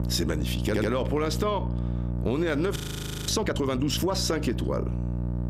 C'est magnifique. Alors pour l'instant, on est à 992 fois 5 étoiles.